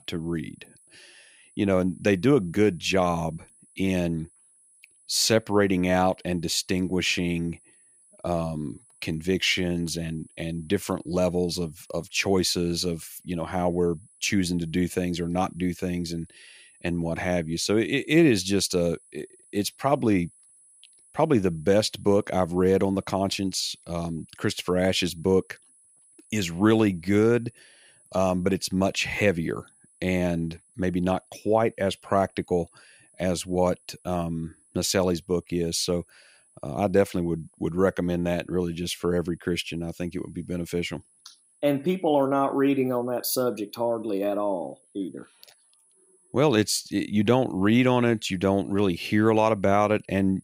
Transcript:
to read. You know, and they do a good job in separating out and distinguishing. Um, convictions and and different levels of of choices of you know how we're choosing to do things or not do things and and what have you so it, it is just a it's probably probably the best book i've read on the conscience um Christopher Ash's book is really good um but it's much heavier and maybe not quite as practical as what um Naselli's book is so uh, I definitely would, would recommend that really just for every Christian. I think it would be beneficial. And people are not reading on that subject hardly at all either. Well, it's it, you don't read on it, you don't really hear a lot about it, and